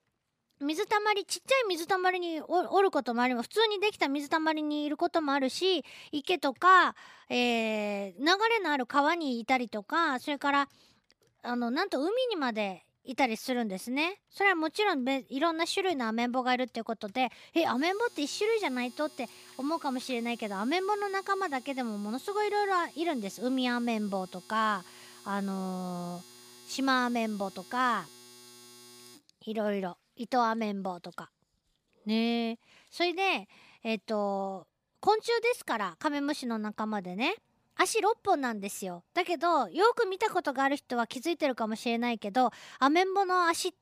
水たまり、ちっちゃい水たまりにお,おることもあます。普通にできた水たまりにいることもあるし、池とか、えー、流れのある川にいたりとか、それから、あの、なんと海にまでいたりするんですね。それはもちろん、いろんな種類のアメンボがいるっていうことで、え、アメンボって一種類じゃないとって思うかもしれないけど、アメンボの仲間だけでもものすごいいろいろいるんです。海アメンボとか、あのー、島アメンボとか、いろいろ。糸アメンボとか。ねそれで、えっ、ー、と、昆虫ですから、カメムシの仲間でね。足6本なんですよ。だけど、よく見たことがある人は気づいてるかもしれないけど、アメンボの足っ